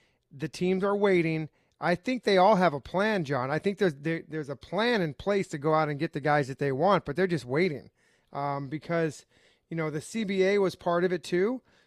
the teams are waiting i think they all have a plan john i think there's, there, there's a plan in place to go out and get the guys that they want but they're just waiting um, because you know the cba was part of it too